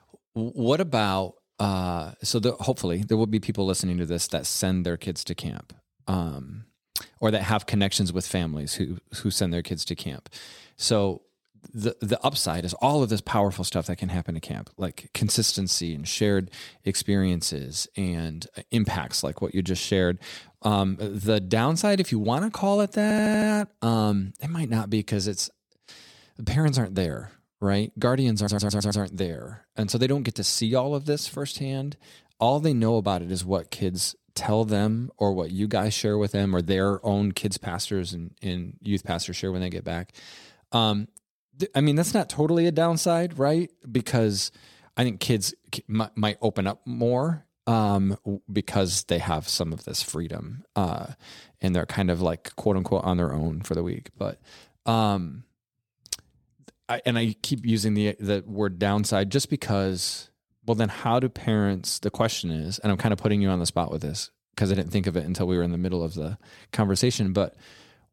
what about? Uh. So the, hopefully there will be people listening to this that send their kids to camp. Um. Or that have connections with families who who send their kids to camp. So the the upside is all of this powerful stuff that can happen to camp, like consistency and shared experiences and impacts, like what you just shared um the downside if you want to call it that um it might not be because it's parents aren't there right guardians aren't there and so they don't get to see all of this firsthand all they know about it is what kids tell them or what you guys share with them or their own kids pastors and, and youth pastors share when they get back um th- i mean that's not totally a downside right because i think kids might, might open up more um, because they have some of this freedom, uh, and they're kind of like quote unquote on their own for the week. But, um, I and I keep using the the word downside just because. Well, then, how do parents? The question is, and I'm kind of putting you on the spot with this because I didn't think of it until we were in the middle of the conversation. But